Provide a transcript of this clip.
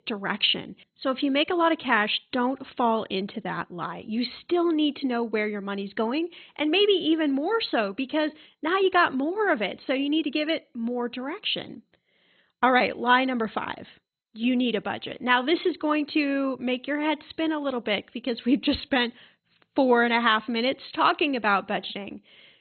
direction. So if you make a lot of cash, don't fall into that lie. You still need to know where your money's going and maybe even more so because now you got more of it. So you need to give it more direction. All right. Lie number five. You need a budget. Now this is going to make your head spin a little bit because we've just spent four and a half minutes talking about budgeting,